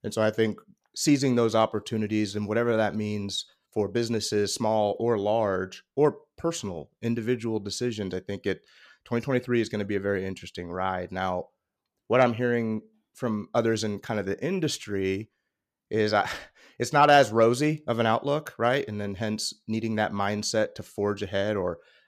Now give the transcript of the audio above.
And so I think seizing those opportunities and whatever that means for businesses, small or large, or personal, individual decisions, I think it 2023 is going to be a very interesting ride. Now, what I'm hearing from others in kind of the industry, is uh, it's not as rosy of an outlook, right? and then hence needing that mindset to forge ahead or